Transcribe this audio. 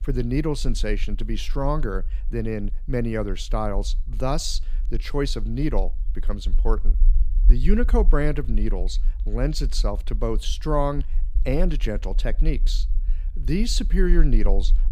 for the needle sensation to be stronger than in many other styles. Thus, the choice of needle becomes important. The Unico brand of needles lends itself to both strong and gentle techniques. These superior needles